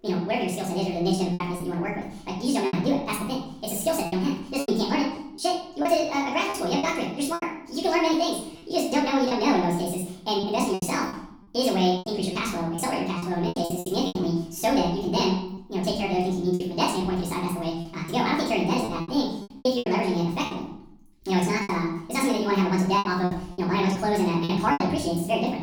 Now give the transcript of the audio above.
you know whatever your skill set is, whatever the niche demographic is that you want to work with, like you just don't know how to do it. That's the thing. It's a skill set you don't have. It doesn't mean you can't learn it. Shit. You went to a graduate school, you have a doctorate, you're smart. You can learn many things. You just don't know what you don't know in most cases, and investing yourself is a way to increase your cash flow, accelerate your cash flow in many cases significantly so that you can then, you know, take care of the other things you need to from a debt standpoint if you decide that's the way uh, to go. I don't think carrying debt is a bad thing if you're leveraging it effectively. You know, it's not um, it's not something that you want to have a bunch of debt off of. You know, buying a bunch of clothes and a and a car that depreciates. It's very different.